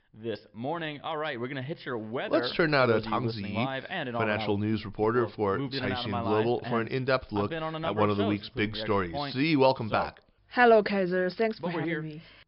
Let's turn now to Tang Zi, financial news reporter for Caixin Global, for an in-depth look at one of the week's big stories. Zi, welcome back. Hello, Kaiser. Thanks for having me.